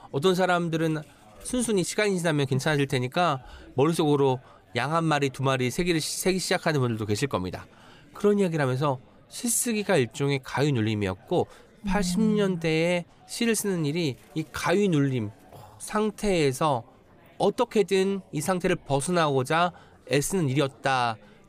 어떤 사람들은 순순히 시간이 지나면 괜찮아질 테니까 머릿속으로 양한 마리, 두 마리, 세 개를 세기 시작하는 분들도 계실 겁니다. 그런 이야기를 하면서 시 쓰기가 일종의 가위눌림이었고 음. 80년대에 시를 쓰는 일이 이 가위눌림 상태에서 어떻게든 이 상태를 벗어나고자 애쓰는